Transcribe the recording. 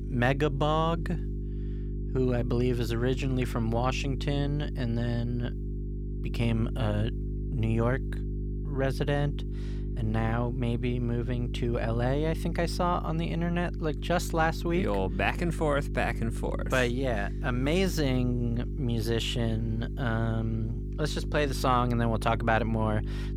Megabog, who I believe is originally from Washington and then became a New York resident and now maybe moving to LA i think i saw on the internet like just last week the old back and forth back and forth but yeah amazing musician um let's just play the song and then we'll talk about it more